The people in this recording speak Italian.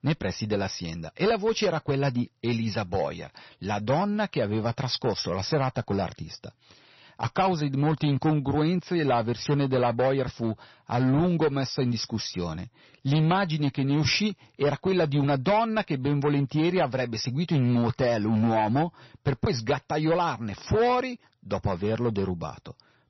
nei pressi dell'azienda e la voce era quella di Elisa Boyer, la donna che aveva trascorso la serata con l'artista. A causa di molte incongruenze, la versione della Boyer fu a lungo messa in discussione. L'immagine che ne uscì era quella di una donna che ben volentieri avrebbe seguito in motel un, un uomo per poi sgattaiolarne fuori dopo averlo derubato.